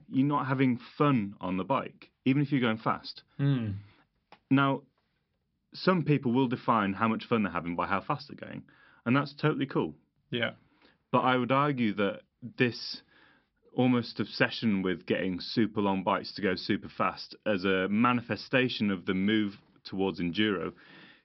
you're not having fun on the bike even if you're going fast. Mm. Now, some people will define how much fun they're having by how fast they're going, and that's totally cool. Yeah. But I would argue that this almost obsession with getting super long bikes to go super fast as a manifestation of the move towards enduro